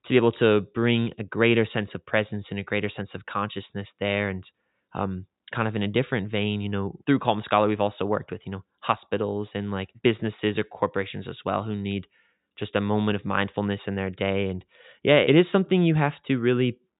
to be able to bring a greater sense of presence and a greater sense of consciousness there. And um, kind of in a different vein, you know, through Calm Scholar, we've also worked with you know hospitals and like businesses or corporations as well who need. Just a moment of mindfulness in their day, and yeah, it is something you have to really